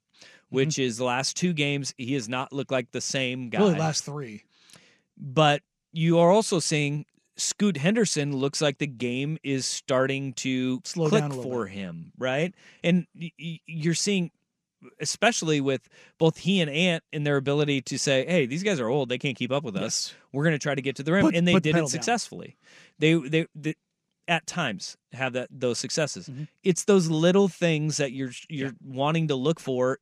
which mm-hmm. is the last two games he has not looked like the same guy the really last three but you are also seeing scoot henderson looks like the game is starting to Slow click down for him right and y- y- you're seeing especially with both he and ant and their ability to say hey these guys are old they can't keep up with us yes. we're going to try to get to the rim put, and they did the it successfully they, they they at times have that those successes mm-hmm. it's those little things that you're you're yeah. wanting to look for